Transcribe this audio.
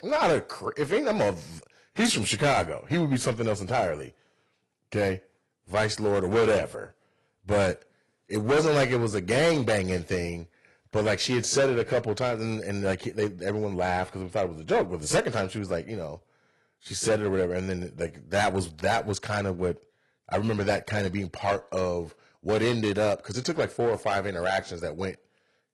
I'm not a cri- if ain't, I'm a, v- he's from Chicago, he would be something else entirely, okay, vice lord or whatever." But it wasn't like it was a gang banging thing. But like she had said it a couple of times, and, and like they, everyone laughed because we thought it was a joke. But the second time she was like, you know, she said it or whatever, and then like that was that was kind of what I remember that kind of being part of what ended up because it took like four or five interactions that went